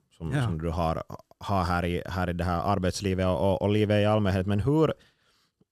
Som, ja. som du har, har här i här i det här arbetslivet och, och livet i allmänhet. Men hur,